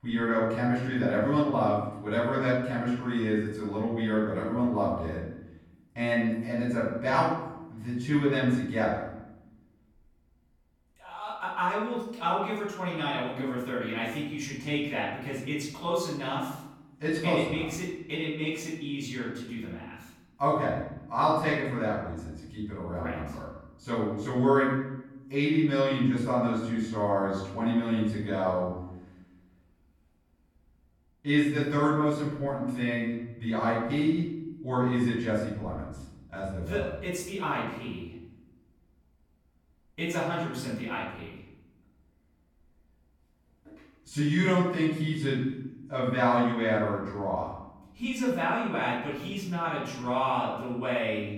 chemistry that everyone loved. Whatever that chemistry is, it's a little weird, but everyone loved it. And and it's about the two of them together. I, I will I'll give her twenty nine. I won't give her thirty, and I think you should take that because it's close enough. It's close and it enough. It makes it and it makes it easier to do the math. Okay, I'll take it for that reason to keep it around right. number. So so we're at. 80 million just on those two stars 20 million to go is the third most important thing the ip or is it jesse plemons as the villain the, it's the ip it's 100% the ip so you don't think he's a, a value add or a draw he's a value add but he's not a draw the way